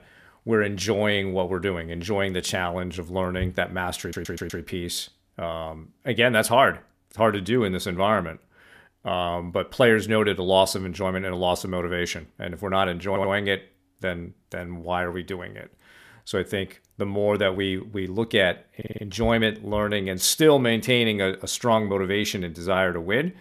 we're enjoying what we're doing enjoying the challenge of learning that mastery piece um, again that's hard it's hard to do in this environment um, but players noted a loss of enjoyment and a loss of motivation and if we're not enjoying it then, then why are we doing it? So I think the more that we we look at enjoyment, learning, and still maintaining a, a strong motivation and desire to win,